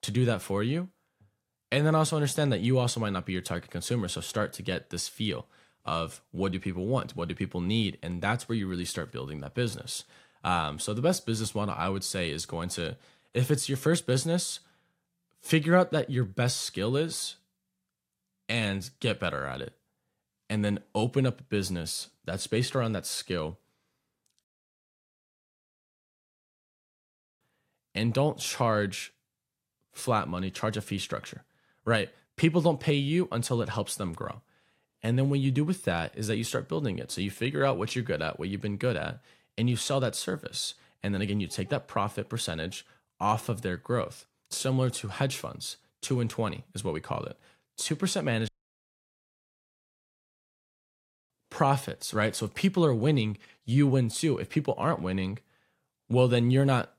to do that for you and then also understand that you also might not be your target consumer so start to get this feel of what do people want what do people need and that's where you really start building that business um, so the best business model i would say is going to if it's your first business figure out that your best skill is and get better at it and then open up a business that's based around that skill and don't charge flat money charge a fee structure right people don't pay you until it helps them grow and then, what you do with that is that you start building it. So, you figure out what you're good at, what you've been good at, and you sell that service. And then again, you take that profit percentage off of their growth. Similar to hedge funds, two and 20 is what we call it. 2% management Profits, right? So, if people are winning, you win too. If people aren't winning, well, then you're not